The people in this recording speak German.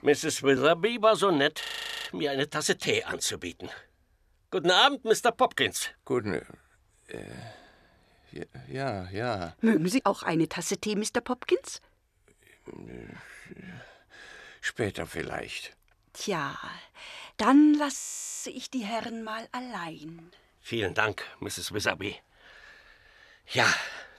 »Mrs. Witherby war so nett, mir eine Tasse Tee anzubieten.« Guten Abend, Mr. Popkins. Guten. Äh, ja, ja. Mögen Sie auch eine Tasse Tee, Mr. Popkins? Später vielleicht. Tja, dann lasse ich die Herren mal allein. Vielen Dank, Mrs. Wisaby. Ja,